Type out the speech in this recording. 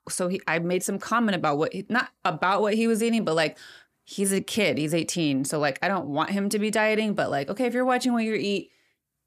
so he i made some comment about what he, not about what he was eating but like he's a kid he's 18 so like i don't want him to be dieting but like okay if you're watching what you eat